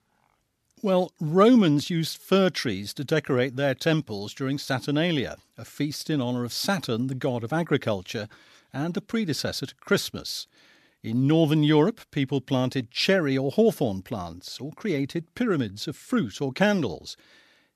Well, Romans used fir trees to decorate their temples during Saturnalia, a feast in honour of Saturn, the god of agriculture, and the predecessor to Christmas. In Northern Europe, people planted cherry or hawthorn plants or created pyramids of fruit or candles.